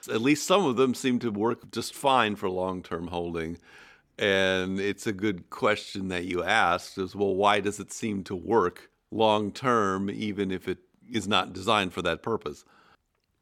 at least some of them seem to work just fine for long term holding. And it's a good question that you asked is well, why does it seem to work long term, even if it is not designed for that purpose?